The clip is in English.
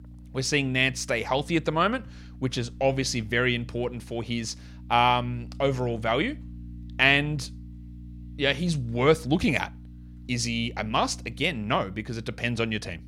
We're seeing Nance stay healthy at the moment, which is obviously very important for his um, overall value. And yeah, he's worth looking at. Is he a must? Again, no, because it depends on your team.